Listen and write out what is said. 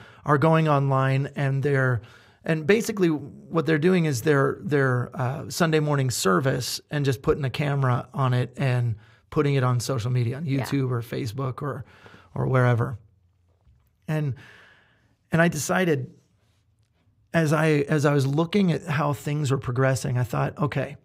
are going online and they're and basically what they're doing is their their uh, Sunday morning service and just putting a camera on it and putting it on social media on YouTube yeah. or facebook or or wherever and and I decided as I as I was looking at how things were progressing, I thought, okay,